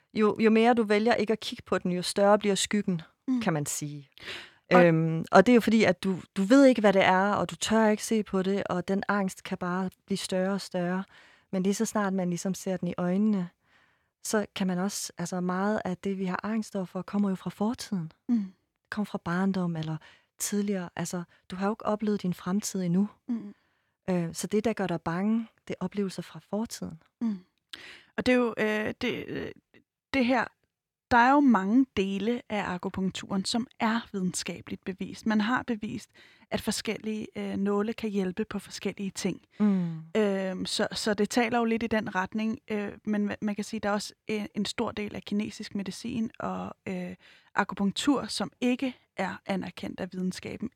jo, jo mere du vælger ikke at kigge på den jo større bliver skyggen mm. kan man sige og, øhm, og det er jo fordi at du du ved ikke hvad det er og du tør ikke se på det og den angst kan bare blive større og større men lige så snart man ligesom ser den i øjnene så kan man også altså meget af det vi har angst over for kommer jo fra fortiden mm. Kom fra barndom eller tidligere. Altså, du har jo ikke oplevet din fremtid endnu. Mm. Så det, der gør dig bange, det er oplevelser fra fortiden. Mm. Og det er jo øh, det, det her. Der er jo mange dele af akupunkturen, som er videnskabeligt bevist. Man har bevist, at forskellige øh, nåle kan hjælpe på forskellige ting. Mm. Øhm, så, så det taler jo lidt i den retning. Øh, men man, man kan sige, at der er også øh, en stor del af kinesisk medicin og øh, akupunktur, som ikke er anerkendt af videnskaben